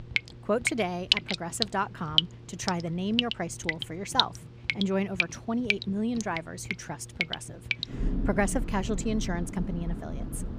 Quote today at progressive.com to try the name your price tool for yourself and join over 28 million drivers who trust Progressive. Progressive Casualty Insurance Company and Affiliates.